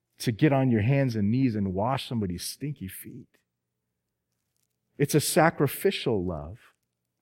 to get on your hands and knees and wash somebody's stinky feet it's a sacrificial love